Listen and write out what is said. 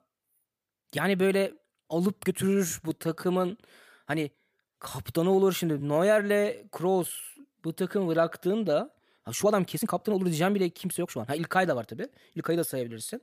yani böyle alıp götürür bu takımın hani kaptanı olur. Şimdi Neuer'le Kroos bu takım bıraktığında Ha şu adam kesin kaptan olur diyeceğim bile kimse yok şu an. Ha İlkay da var tabi. İlkay'ı da sayabilirsin.